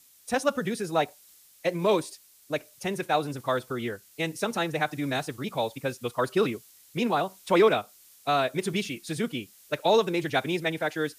tesla produces like at most like tens of thousands of cars per year and sometimes they have to do massive recalls because those cars kill you meanwhile toyota uh, mitsubishi suzuki like all of the major japanese manufacturers